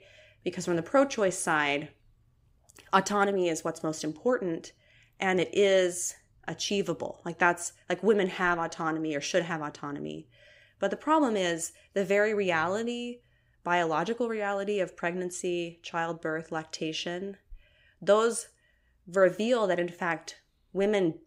because from the pro-choice side autonomy is what's most important and it is achievable like that's like women have autonomy or should have autonomy but the problem is the very reality Biological reality of pregnancy, childbirth, lactation, those reveal that in fact women